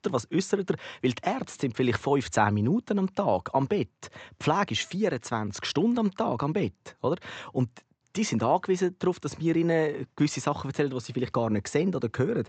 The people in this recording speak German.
was äussert er äussert. Die Ärzte sind vielleicht 15 Minuten am Tag am Bett. Die Pflege ist 24 Stunden am Tag am Bett. Oder? Und die sind angewiesen darauf, dass wir ihnen gewisse Sachen erzählen, die sie vielleicht gar nicht sehen oder hören,